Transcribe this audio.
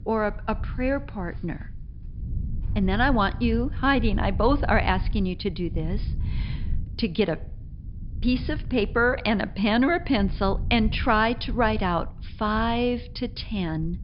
or a, a prayer partner. And then I want you hiding. I both are asking you to do this to get a piece of paper and a pen or a pencil and try to write out five to 10